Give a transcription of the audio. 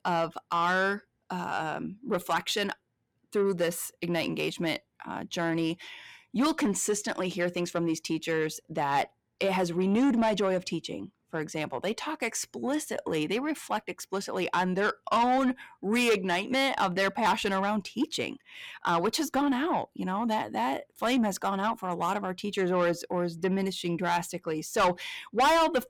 of our um, reflection through this ignite engagement uh, journey you'll consistently hear things from these teachers that it has renewed my joy of teaching for example they talk explicitly they reflect explicitly on their own reignitement of their passion around teaching uh, which has gone out you know that that flame has gone out for a lot of our teachers or is or is diminishing drastically so while the